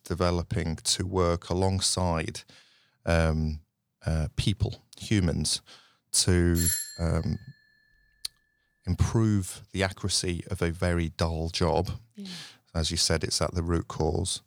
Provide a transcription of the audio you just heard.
developing to work alongside um, uh, people, humans, to um, improve the accuracy of a very dull job. Yeah. As you said, it's at the root cause,